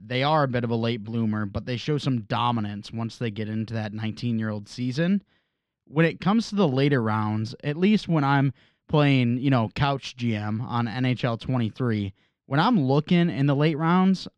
they are a bit of a late bloomer, but they show some dominance once they get into that 19 year old season. When it comes to the later rounds, at least when I'm playing, you know, couch GM on NHL 23, when I'm looking in the late rounds,